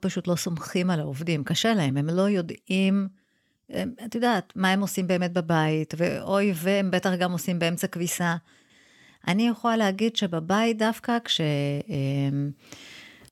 פשוט לא סומכים על העובדים, קשה להם, הם לא יודעים, את יודעת, מה הם עושים באמת בבית, ואוי והם בטח גם עושים באמצע כביסה. אני יכולה להגיד שבבית, דווקא